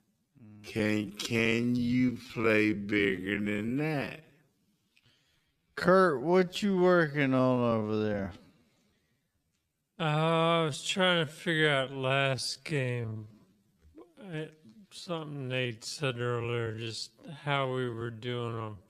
Can, can you play bigger than that? Kurt, what you working on over there? Uh, I was trying to figure out last game something Nate said earlier, just how we were doing on